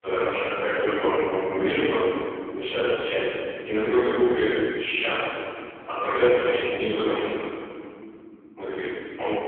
потому что как только он, мы видим, что он начинает отвечать, и на какой-то букве «ща» отправляет сообщение, не законченное. Мы такие... Он,